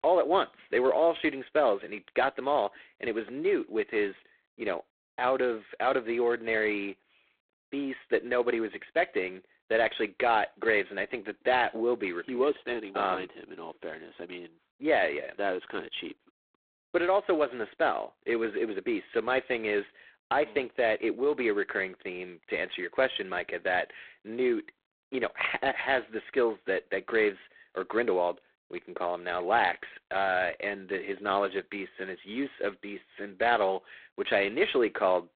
all at once they were all shooting spells and he got them all and it was newt with his you know out of out of the ordinary beast that nobody was expecting that actually got graves and i think that that will be repeated. he was standing behind um, him in all fairness i mean yeah yeah that was kind of cheap but it also wasn't a spell it was it was a beast so my thing is i think that it will be a recurring theme to answer your question micah that newt you know ha- has the skills that that graves or grindelwald we can call him now Lax, uh, and the, his knowledge of beasts and his use of beasts in battle, which I initially called